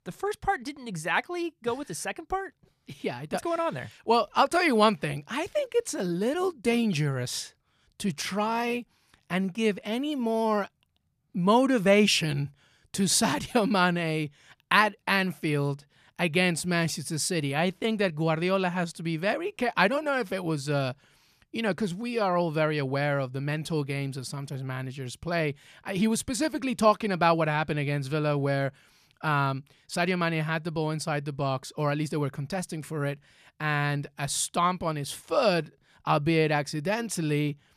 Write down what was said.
The first part didn't exactly go with the second part. Yeah, I t- what's going on there? Well, I'll tell you one thing. I think it's a little dangerous to try and give any more motivation to Sadio Mane at Anfield. Against Manchester City, I think that Guardiola has to be very. Ca- I don't know if it was uh you know, because we are all very aware of the mental games that sometimes managers play. He was specifically talking about what happened against Villa, where um, Sadio Mane had the ball inside the box, or at least they were contesting for it, and a stomp on his foot, albeit accidentally,